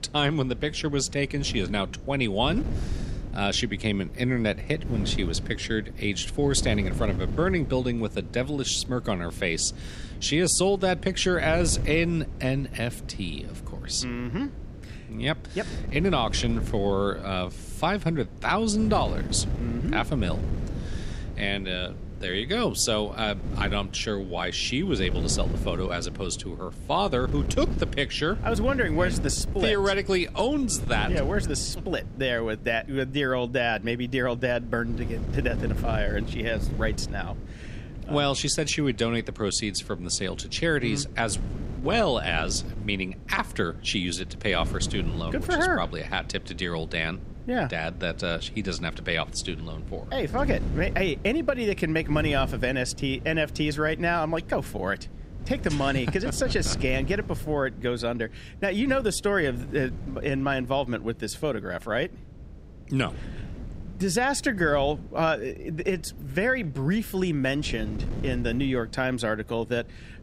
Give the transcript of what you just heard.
time when the picture was taken she is now 21 uh, she became an internet hit when she was pictured aged four standing in front of a burning building with a devilish smirk on her face. She has sold that picture as an NFT, of course. hmm Yep. Yep. In an auction for uh five hundred thousand mm-hmm. dollars half a mil. And uh there you go. So uh, I'm not sure why she was able to sell the photo as opposed to her father who took the picture. I was wondering where's the split. Theoretically owns that. Yeah, where's the split there with that with dear old dad? Maybe dear old dad burned to, get to death in a fire and she has rights now. Well, um, she said she would donate the proceeds from the sale to charities mm-hmm. as well as meaning after she used it to pay off her student loan, Good which is her. probably a hat tip to dear old Dan. Yeah, dad, that uh, he doesn't have to pay off the student loan for. Hey, fuck it. Hey, anybody that can make money off of NFT, NFTs right now, I'm like, go for it. Take the money because it's such a scam. Get it before it goes under. Now you know the story of uh, in my involvement with this photograph, right? No, Disaster Girl. Uh, it's very briefly mentioned in the New York Times article that